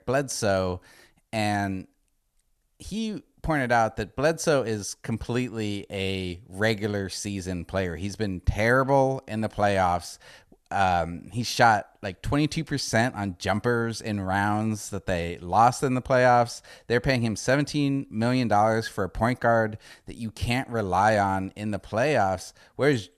Bledsoe. And he, Pointed out that Bledsoe is completely a regular season player. He's been terrible in the playoffs. Um, he shot like 22% on jumpers in rounds that they lost in the playoffs. They're paying him $17 million for a point guard that you can't rely on in the playoffs. Whereas